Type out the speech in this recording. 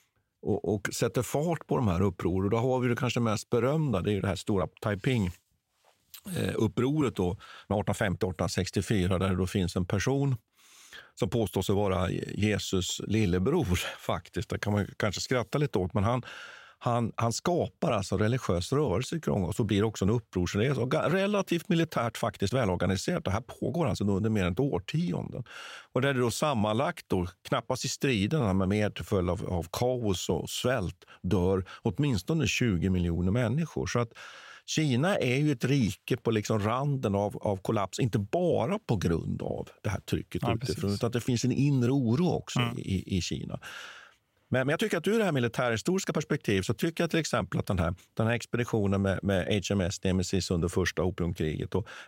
och sätter fart på de här upproren. Då har vi det kanske mest berömda, det är ju det här stora Taiping upproret mellan 1850 och 1864, där det då finns en person som påstår sig vara Jesus lillebror. Det kan man kanske skratta lite åt, men han, han, han skapar alltså religiös rörelse och så blir det också en upprorsresa. Relativt militärt faktiskt, välorganiserat. Det här pågår alltså under mer än ett årtionde. och där det då sammanlagt, då, knappast i striderna, med mer till följd av, av kaos och svält dör åtminstone 20 miljoner människor. Så att, Kina är ju ett rike på liksom randen av, av kollaps, inte bara på grund av det här trycket ja, utifrån, utan att det finns en inre oro också mm. i, i Kina. Men, men jag tycker att Ur det här militärhistoriska perspektivet tycker jag till exempel att den här, den här expeditionen med, med HMS Demisys under första opiumkriget och